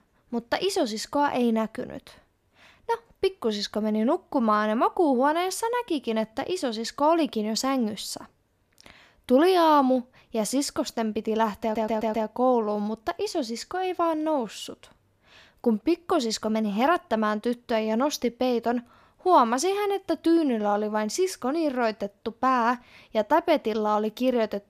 mutta isosiskoa ei näkynyt. No, pikkosisko meni nukkumaan ja makuuhuoneessa näkikin, että isosisko olikin jo sängyssä. Tuli aamu ja siskosten piti lähteä kouluun, mutta isosisko ei vaan noussut. Kun pikkosisko meni herättämään tyttöä ja nosti peiton, huomasi hän, että tyynillä oli vain siskon irroitettu pää ja tapetilla oli